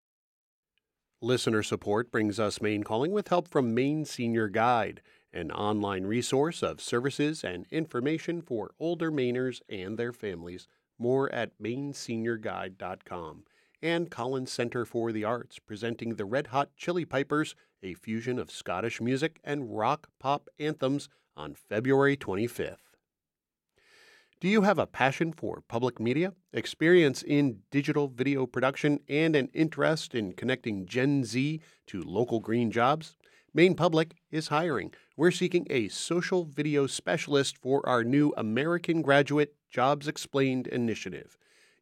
Listener support brings us Maine calling with help from Maine Senior Guide, an online resource of services and information for older Mainers and their families. More at com. and Collins Center for the Arts, presenting the Red Hot Chili Pipers. A fusion of Scottish music and rock pop anthems on February 25th. Do you have a passion for public media, experience in digital video production, and an interest in connecting Gen Z to local green jobs? Maine Public is hiring. We're seeking a social video specialist for our new American graduate jobs explained initiative.